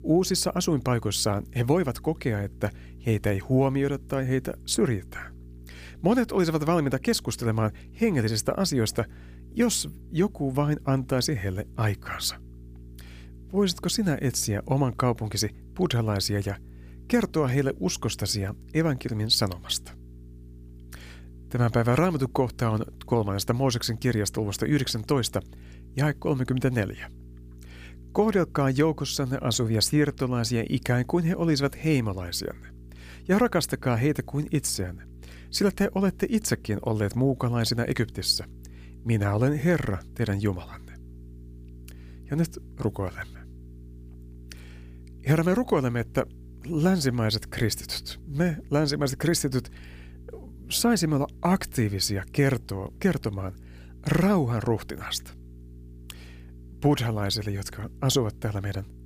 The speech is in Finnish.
Uusissa asuinpaikoissaan he voivat kokea, että heitä ei huomioida tai heitä syrjitään. Monet olisivat valmiita keskustelemaan hengellisistä asioista, jos joku vain antaisi heille aikaansa. Voisitko sinä etsiä oman kaupunkisi buddhalaisia ja kertoa heille uskostasi ja sanomasta? Tämän päivän raamatun kohta on kolmannesta Mooseksen kirjasta luvusta 19, ja 34. Kohdelkaa joukossanne asuvia siirtolaisia ikään kuin he olisivat heimolaisianne, ja rakastakaa heitä kuin itseänne, sillä te olette itsekin olleet muukalaisina Egyptissä. Minä olen Herra, teidän Jumalanne. Ja nyt rukoilemme. Herra, me rukoilemme, että länsimaiset kristityt, me länsimaiset kristityt, Saisimme olla aktiivisia kertoa, kertomaan rauhan ruhtinasta. Buddhalaisille, jotka asuvat täällä meidän